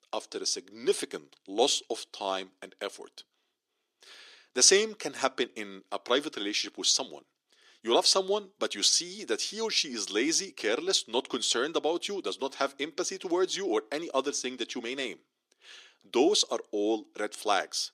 after a significant loss of time and effort the same can happen in a private relationship with someone. You love someone, but you see that he or she is lazy, careless, not concerned about you, does not have empathy towards you, or any other thing that you may name. Those are all red flags.